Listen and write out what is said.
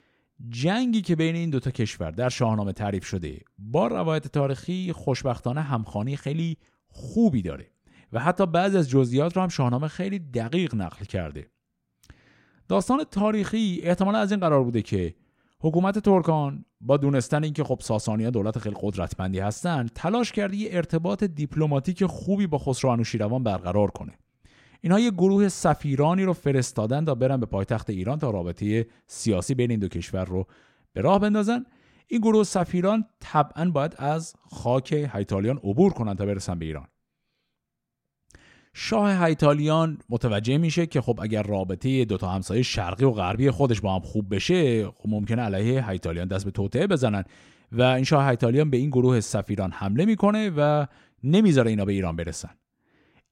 جنگی که بین این دوتا کشور در شاهنامه تعریف شده با روایت تاریخی خوشبختانه همخانی خیلی خوبی داره و حتی بعض از جزئیات رو هم شاهنامه خیلی دقیق نقل کرده داستان تاریخی احتمالا از این قرار بوده که حکومت ترکان با دونستن اینکه خب ها دولت خیلی قدرتمندی هستند تلاش کرد یه ارتباط دیپلماتیک خوبی با خسرو انوشیروان برقرار کنه اینها یه گروه سفیرانی رو فرستادن تا برن به پایتخت ایران تا رابطه سیاسی بین این دو کشور رو به راه بندازن این گروه سفیران طبعا باید از خاک هیتالیان عبور کنن تا برسن به ایران شاه هایتالیان متوجه میشه که خب اگر رابطه دو تا همسایه شرقی و غربی خودش با هم خوب بشه ممکن ممکنه علیه هایتالیان دست به توطعه بزنن و این شاه هایتالیان به این گروه سفیران حمله میکنه و نمیذاره اینا به ایران برسن